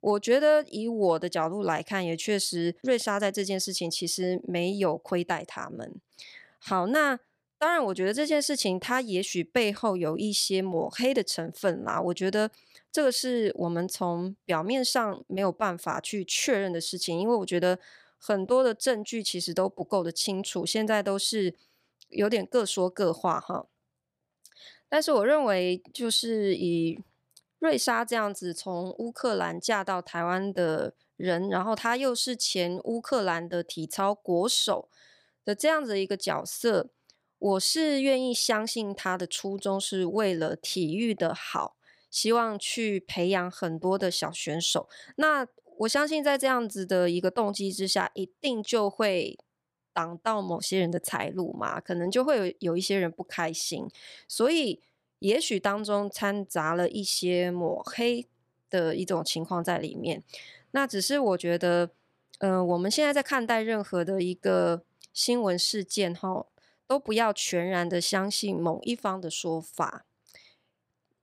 我觉得以我的角度来看，也确实，瑞莎在这件事情其实没有亏待他们。好，那当然，我觉得这件事情他也许背后有一些抹黑的成分啦。我觉得这个是我们从表面上没有办法去确认的事情，因为我觉得很多的证据其实都不够的清楚，现在都是。有点各说各话哈，但是我认为，就是以瑞莎这样子从乌克兰嫁到台湾的人，然后她又是前乌克兰的体操国手的这样子一个角色，我是愿意相信她的初衷是为了体育的好，希望去培养很多的小选手。那我相信，在这样子的一个动机之下，一定就会。挡到某些人的财路嘛，可能就会有一些人不开心，所以也许当中掺杂了一些抹黑的一种情况在里面。那只是我觉得，嗯、呃，我们现在在看待任何的一个新闻事件哈，都不要全然的相信某一方的说法